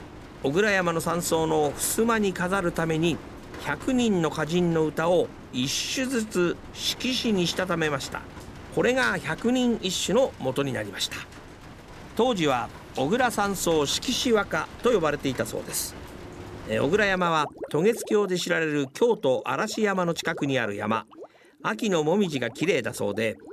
、小倉山の山荘の襖に飾るために、百人の歌人の歌を一首ずつ色紙にしたためました。これが百人一首のもとになりました。当時は、小倉,山荘四季小倉山は渡月橋で知られる京都・嵐山の近くにある山秋のもみじがきれいだそうで